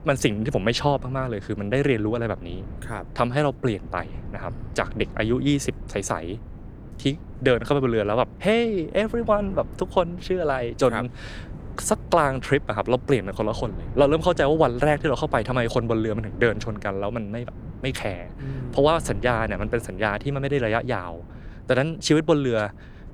ห้มันสิ่งที่ผมไม่ชอบมากๆเลยคือมันได้เรียนรู้อะไรแบบนี้ครับทําให้เราเปลี่ยนไปนะครับจากเด็กอายุยี่สิบใสๆที่เดินเข้าไปบนเรือแล้วแบบเฮ้ everyone แบบทุกคนชื่ออะไรจนสักกลางทริปนะครับเราเปลี่ยนคนละคนเลยเราเริ่มเข้าใจว่าวันแรกที่เราเข้าไปทําไมคนบนเรือมันถึงเดินชนกันแล้วมันไม่แบบไม่แคร์เพราะว่าสัญญานี่มันเป็นสัญญาที่มันไม่ได้ระยะยาวแต่นั้นชีวิตบนเรือเ